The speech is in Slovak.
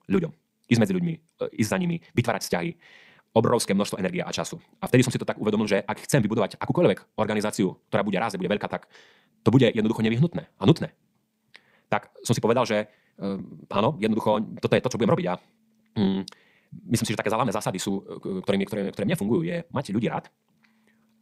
ľuďom. Ísť medzi ľuďmi, ísť za nimi, vytvárať vzťahy, obrovské množstvo energie a času. A vtedy som si to tak uvedomil, že ak chcem vybudovať akúkoľvek organizáciu, ktorá bude rázne, bude veľká, tak to bude jednoducho nevyhnutné a nutné. Tak som si povedal, že um, áno, jednoducho toto je to, čo budem robiť a um, myslím si, že také zálamné zásady, sú ktorými, ktoré, ktoré mne fungujú, je mať ľudí rád,